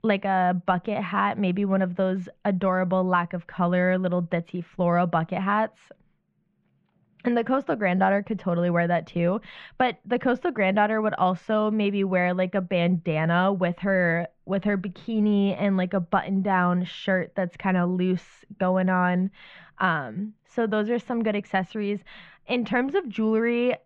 like a bucket hat maybe one of those adorable lack of color little ditzy flora bucket hats and the coastal granddaughter could totally wear that too but the coastal granddaughter would also maybe wear like a bandana with her with her bikini and like a button down shirt that's kind of loose going on um, so those are some good accessories in terms of jewelry